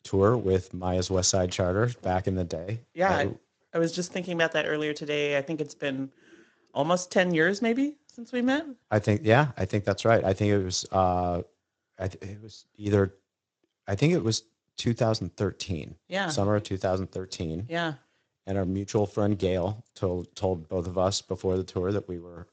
tour with maya's west side charter back in the day yeah uh, I, I was just thinking about that earlier today. I think it's been almost 10 years maybe since we met. I think yeah, I think that's right. I think it was uh, I th- it was either I think it was 2013. Yeah. Summer of 2013. Yeah. And our mutual friend Gail, told told both of us before the tour that we were